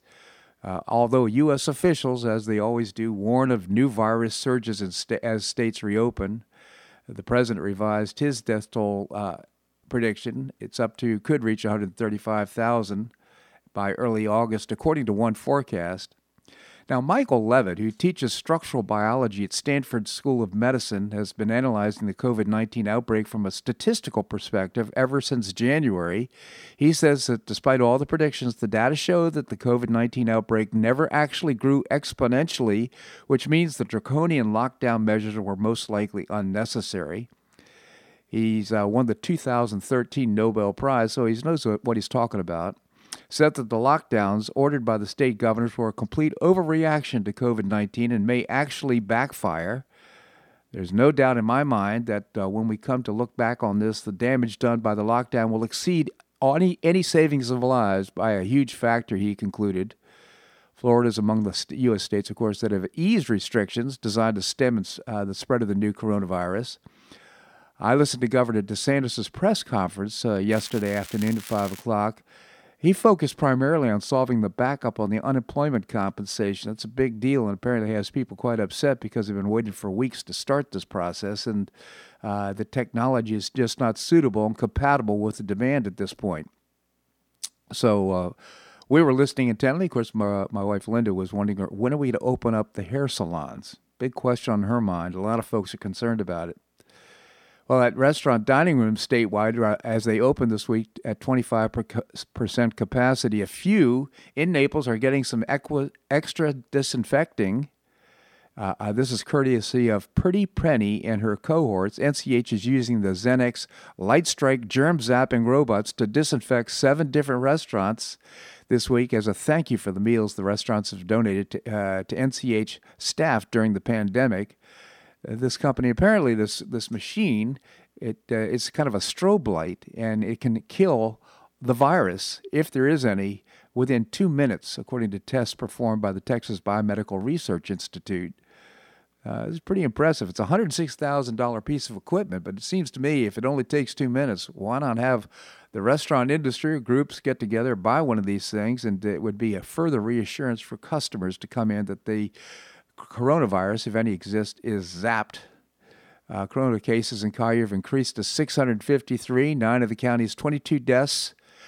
Uh, although U.S. officials, as they always do, warn of new virus surges in sta- as states reopen, the president revised his death toll. Uh, Prediction, it's up to could reach 135,000 by early August, according to one forecast. Now, Michael Levitt, who teaches structural biology at Stanford School of Medicine, has been analyzing the COVID 19 outbreak from a statistical perspective ever since January. He says that despite all the predictions, the data show that the COVID 19 outbreak never actually grew exponentially, which means the draconian lockdown measures were most likely unnecessary. He's uh, won the 2013 Nobel Prize, so he knows what he's talking about. Said that the lockdowns ordered by the state governors were a complete overreaction to COVID 19 and may actually backfire. There's no doubt in my mind that uh, when we come to look back on this, the damage done by the lockdown will exceed any, any savings of lives by a huge factor, he concluded. Florida is among the U.S. states, of course, that have eased restrictions designed to stem uh, the spread of the new coronavirus i listened to governor desantis' press conference uh, yesterday afternoon at 5 o'clock. he focused primarily on solving the backup on the unemployment compensation. that's a big deal and apparently has people quite upset because they've been waiting for weeks to start this process and uh, the technology is just not suitable and compatible with the demand at this point. so uh, we were listening intently. of course, my, my wife linda was wondering, when are we to open up the hair salons? big question on her mind. a lot of folks are concerned about it. Well, at restaurant dining rooms statewide, as they open this week at twenty-five percent capacity, a few in Naples are getting some extra disinfecting. Uh, this is courtesy of Pretty Penny and her cohorts. NCH is using the Light LightStrike Germ Zapping Robots to disinfect seven different restaurants this week as a thank you for the meals the restaurants have donated to, uh, to NCH staff during the pandemic. This company apparently this this machine it uh, it's kind of a strobe light and it can kill the virus if there is any within two minutes according to tests performed by the Texas Biomedical Research Institute. Uh, it's pretty impressive. It's a hundred six thousand dollar piece of equipment, but it seems to me if it only takes two minutes, why not have the restaurant industry groups get together, buy one of these things, and it would be a further reassurance for customers to come in that they. Coronavirus, if any exist, is zapped. Uh, corona cases in Collier have increased to 653. Nine of the county's 22 deaths